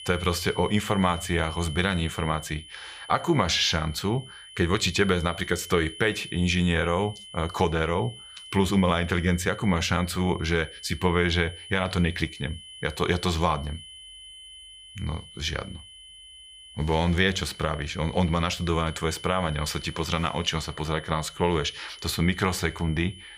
To je proste o informáciách, o zbieraní informácií. Akú máš šancu, keď voči tebe napríklad stojí 5 inžinierov, koderov plus umelá inteligencia, akú máš šancu, že si povie, že ja na to nekliknem, ja to, ja to zvládnem? No žiadno, lebo on vie, čo spravíš, on, on má naštudované tvoje správanie, on sa ti pozrie na oči, on sa pozrie, krán, skroluješ. to sú mikrosekundy,